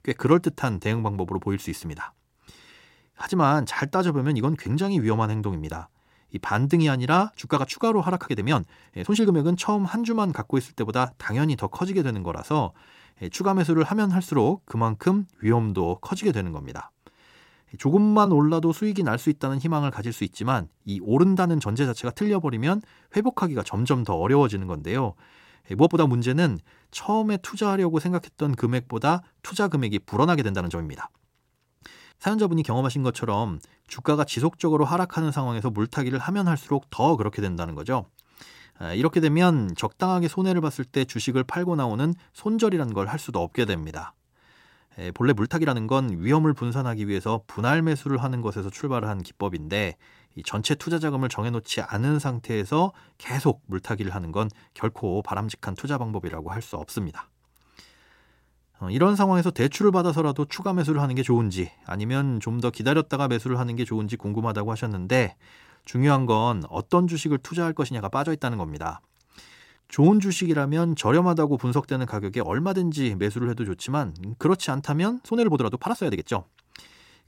그럴듯한 대응 방법으로 보일 수 있습니다. 하지만 잘 따져보면 이건 굉장히 위험한 행동입니다. 이 반등이 아니라 주가가 추가로 하락하게 되면 손실 금액은 처음 한 주만 갖고 있을 때보다 당연히 더 커지게 되는 거라서 추가 매수를 하면 할수록 그만큼 위험도 커지게 되는 겁니다. 조금만 올라도 수익이 날수 있다는 희망을 가질 수 있지만 이 오른다는 전제 자체가 틀려버리면 회복하기가 점점 더 어려워지는 건데요. 무엇보다 문제는 처음에 투자하려고 생각했던 금액보다 투자금액이 불어나게 된다는 점입니다. 사연자분이 경험하신 것처럼 주가가 지속적으로 하락하는 상황에서 물타기를 하면 할수록 더 그렇게 된다는 거죠. 이렇게 되면 적당하게 손해를 봤을 때 주식을 팔고 나오는 손절이란 걸할 수도 없게 됩니다. 본래 물타기라는 건 위험을 분산하기 위해서 분할 매수를 하는 것에서 출발을 한 기법인데 이 전체 투자 자금을 정해놓지 않은 상태에서 계속 물타기를 하는 건 결코 바람직한 투자 방법이라고 할수 없습니다 이런 상황에서 대출을 받아서라도 추가 매수를 하는 게 좋은지 아니면 좀더 기다렸다가 매수를 하는 게 좋은지 궁금하다고 하셨는데 중요한 건 어떤 주식을 투자할 것이냐가 빠져있다는 겁니다 좋은 주식이라면 저렴하다고 분석되는 가격에 얼마든지 매수를 해도 좋지만, 그렇지 않다면 손해를 보더라도 팔았어야 되겠죠.